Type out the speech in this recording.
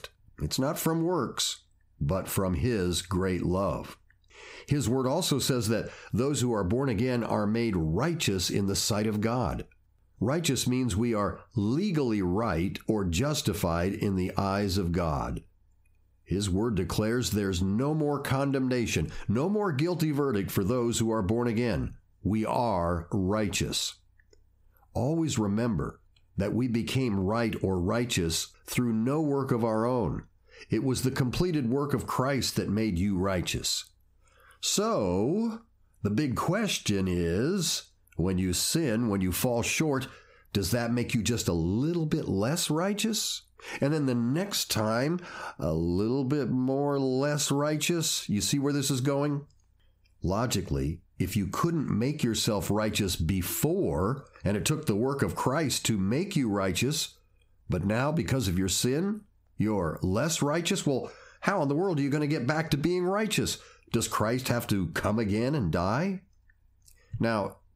It's not from works, but from His great love. His Word also says that those who are born again are made righteous in the sight of God. Righteous means we are legally right or justified in the eyes of God. His word declares there's no more condemnation, no more guilty verdict for those who are born again. We are righteous. Always remember that we became right or righteous through no work of our own. It was the completed work of Christ that made you righteous. So, the big question is when you sin, when you fall short, does that make you just a little bit less righteous? And then the next time, a little bit more less righteous? You see where this is going? Logically, if you couldn't make yourself righteous before, and it took the work of Christ to make you righteous, but now because of your sin, you're less righteous, well, how in the world are you going to get back to being righteous? Does Christ have to come again and die? Now,